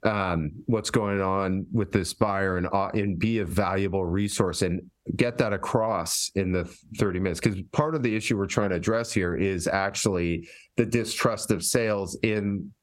um, what's going on with this buyer and, uh, and be a valuable resource and get that across in the, Thirty minutes, because part of the issue we're trying to address here is actually the distrust of sales in